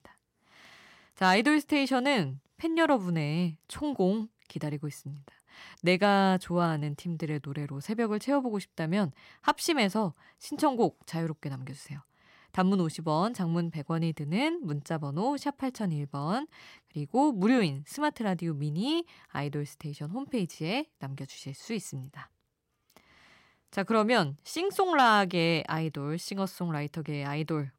자 아이돌 스테이션은 팬 여러분의 총공. 기다리고 있습니다. 내가 좋아하는 팀들의 노래로 새벽을 채워보고 싶다면 합심해서 신청곡 자유롭게 남겨주세요. 단문 50원, 장문 100원이 드는 문자번호 샵 8001번, 그리고 무료인 스마트라디오 미니 아이돌 스테이션 홈페이지에 남겨주실 수 있습니다. 자 그러면 싱송라의 아이돌, 싱어송라이터계의 아이돌,